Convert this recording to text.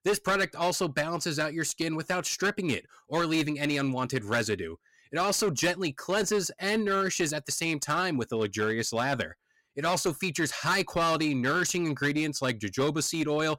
This product also balances out your skin without stripping it or leaving any unwanted residue. It also gently cleanses and nourishes at the same time with a luxurious lather. It also features high-quality nourishing ingredients like jojoba seed oil